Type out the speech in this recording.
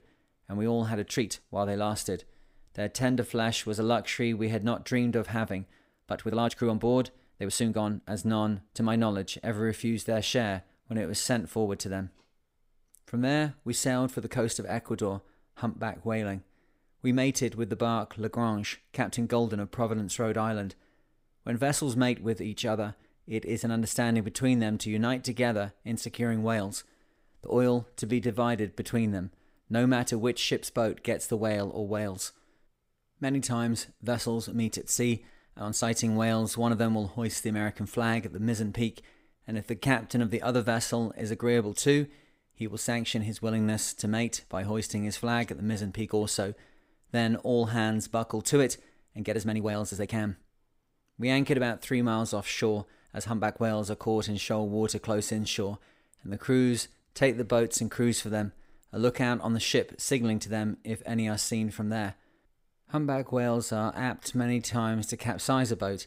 and we all had a treat while they lasted. Their tender flesh was a luxury we had not dreamed of having, but with a large crew on board, they were soon gone, as none, to my knowledge, ever refused their share when it was sent forward to them. From there, we sailed for the coast of Ecuador, humpback whaling. We mated with the bark La Grange, Captain Golden of Providence, Rhode Island. When vessels mate with each other, it is an understanding between them to unite together in securing whales, the oil to be divided between them, no matter which ship's boat gets the whale or whales. Many times, vessels meet at sea, and on sighting whales, one of them will hoist the American flag at the mizzen peak, and if the captain of the other vessel is agreeable too, he will sanction his willingness to mate by hoisting his flag at the mizzen peak also. Then all hands buckle to it and get as many whales as they can. We anchored about three miles offshore as humpback whales are caught in shoal water close inshore, and the crews take the boats and cruise for them, a lookout on the ship signaling to them if any are seen from there. Humpback whales are apt many times to capsize a boat